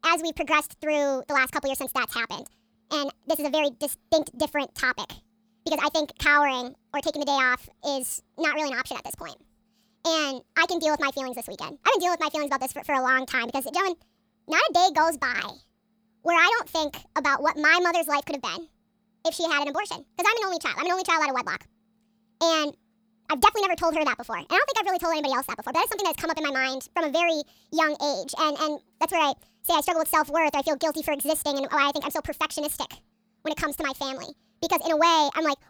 as we've progressed through the last couple years since that's happened, and this is a very dis different topic because i think cowering or taking the day off is not really an option at this point and i can deal with my feelings this weekend i've been dealing with my feelings about this for, for a long time because gentlemen not a day goes by where i don't think about what my mother's life could have been if she had an abortion because i'm an only child i'm an only child out of wedlock and I've definitely never told her that before. And I don't think I've really told anybody else that before. But that is something that has come up in my mind from a very young age. And and that's where I say I struggle with self-worth or I feel guilty for existing. And why oh, I think I'm so perfectionistic when it comes to my family. Because in a way, I'm like,